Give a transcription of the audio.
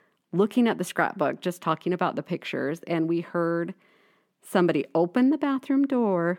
looking at the scrapbook, just talking about the pictures. And we heard somebody open the bathroom door.